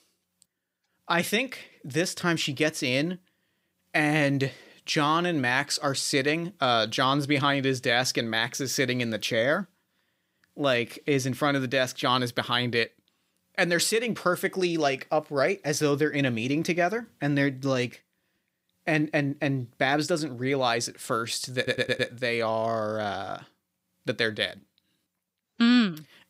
I think this time she gets in and John and Max are sitting uh John's behind his desk and Max is sitting in the chair like is in front of the desk John is behind it and they're sitting perfectly like upright as though they're in a meeting together and they're like and and and Babs doesn't realize at first that they are uh, that they're dead. Mm.